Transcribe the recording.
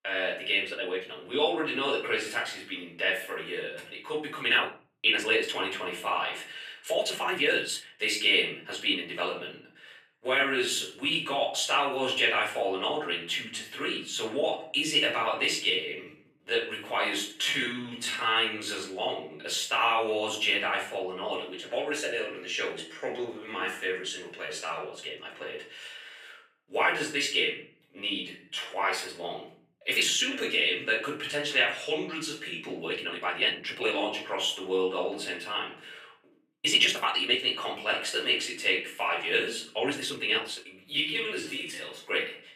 uh, the games that they're working on we already know that crazy taxi has been in dev for a year and it could be coming out in as late as 2025 four to five years this game has been in development whereas we got star wars jedi fallen order in two to three so what is it about this game that requires two times as long as Star Wars Jedi Fallen Order, which I've already said earlier in the show is probably my favorite single player Star Wars game that I've played. Why does this game need twice as long? If it's a super yeah. game that could potentially have hundreds of people working on it by the end, AAA launch across the world all at the same time. Is it just the fact that you're making it complex that makes it take five years, or is this something else? You've given us details, great.